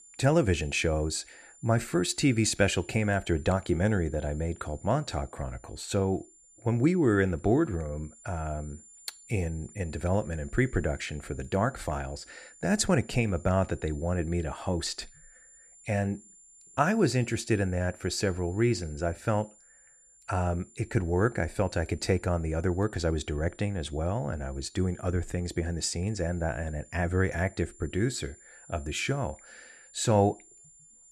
television shows, my first TV special came after a documentary that I made called Montauk Chronicles. So when we were in the boardroom. Um, in, in development and pre production for the Dark Files. That's when it came about that they wanted me to host. And I was interested in that for several reasons. I felt um, it could work. I felt I could take on the other work because I was directing as well and I was doing other things behind the scenes and, uh, and a very active producer of the show. So